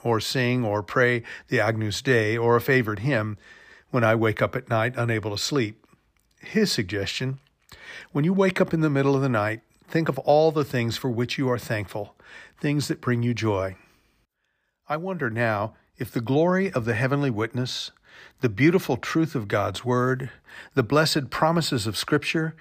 or sing or pray the Agnus Dei, or a favorite hymn. When I wake up at night unable to sleep. His suggestion, when you wake up in the middle of the night, think of all the things for which you are thankful, things that bring you joy. I wonder now if the glory of the heavenly witness, the beautiful truth of God's word, the blessed promises of Scripture,